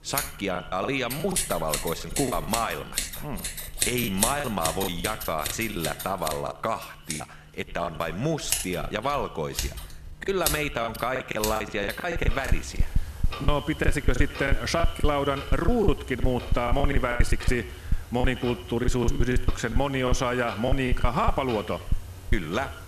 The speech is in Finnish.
sakki antaa liian mustavalkoisen kuvan maailmasta. Mm. Ei maailmaa voi jakaa sillä tavalla kahtia, että on vain mustia ja valkoisia. Kyllä, meitä on kaikenlaisia ja kaikenvärisiä. No, pitäisikö sitten shakkilaudan ruudutkin muuttaa monivärisiksi? Monikulttuurisuusyhdistyksen moniosa ja monikaa haapaluoto. Kyllä,